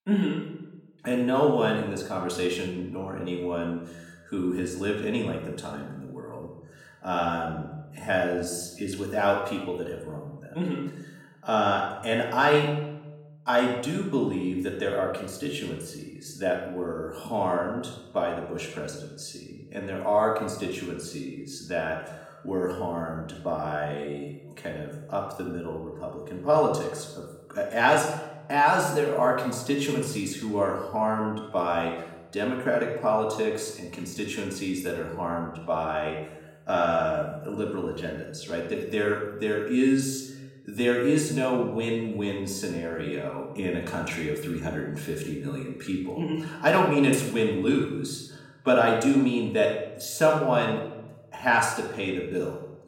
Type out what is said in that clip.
mm-hmm. and no one in this conversation, nor anyone who has lived any length of time in the world, um, has is without people that have wronged them. Mm-hmm. Uh, and I I do believe that there are constituencies that were harmed by the Bush presidency, and there are constituencies that were harmed by kind of up the middle Republican politics. Of, as, as there are constituencies who are harmed by Democratic politics and constituencies that are harmed by uh, liberal agendas, right? There there is there is no win-win scenario in a country of 350 million people. Mm-hmm. I don't mean it's win-lose, but I do mean that someone has to pay the bill